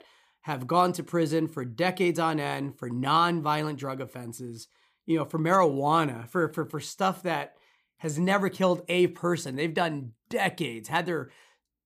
have gone to prison for decades on end for nonviolent drug offenses. You know, for marijuana, for, for for stuff that has never killed a person. They've done decades, had their